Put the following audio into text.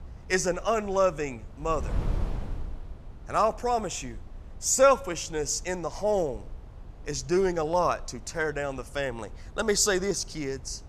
is an unloving mother. And I'll promise you, selfishness in the home is doing a lot to tear down the family. Let me say this, kids